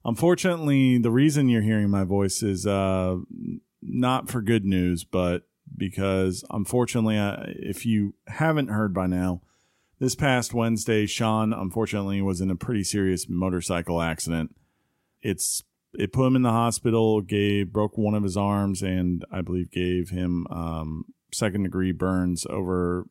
unfortunately, the reason you're hearing my voice is uh, not for good news, but because unfortunately, uh, if you haven't heard by now, this past Wednesday, Sean unfortunately was in a pretty serious motorcycle accident. It's it put him in the hospital, gave broke one of his arms, and I believe gave him. Um, second degree burns over